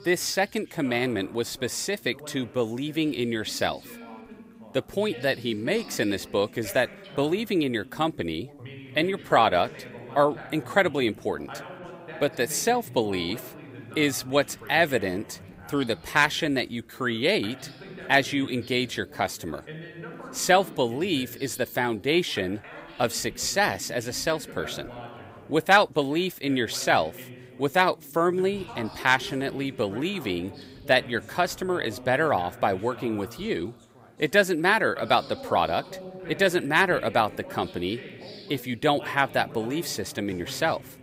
This second commandment was specific to believing in yourself. The point that he makes in this book is that believing in your company and your product are incredibly important, but that self belief is what's evident through the passion that you create as you engage your customer. Self belief is the foundation of success as a salesperson. Without belief in yourself, without firmly and passionately believing that your customer is better off by working with you, it doesn't matter about the product. It doesn't matter about the company if you don't have that belief system in yourself.